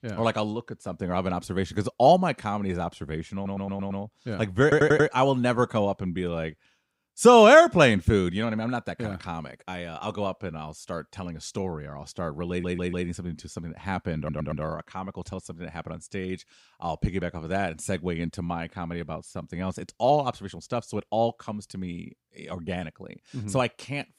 or like i'll look at something or I'll have an observation because all my comedy is observational yeah. like very i will never go up and be like so, airplane food, you know what I mean? I'm not that kind yeah. of comic. I, uh, I'll go up and I'll start telling a story or I'll start relating something to something that happened or a comic will tell something that happened on stage. I'll piggyback off of that and segue into my comedy about something else. It's all observational stuff. So, it all comes to me organically. Mm-hmm. So, I can't